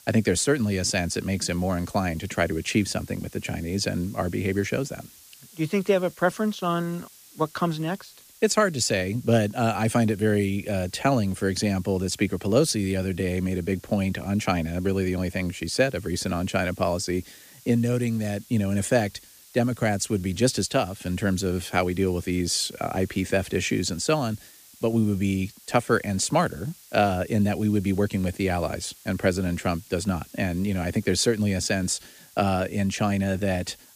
i think there's certainly a sense it makes him more inclined to try to achieve something with the chinese and our behavior shows that. do you think they have a preference on what comes next. It's hard to say, but uh, I find it very uh, telling, for example, that Speaker Pelosi the other day made a big point on China, really the only thing she said of recent on China policy in noting that, you know, in effect, Democrats would be just as tough in terms of how we deal with these uh, IP theft issues and so on. But we would be tougher and smarter uh, in that we would be working with the allies, and President Trump does not. And you know, I think there's certainly a sense uh, in China that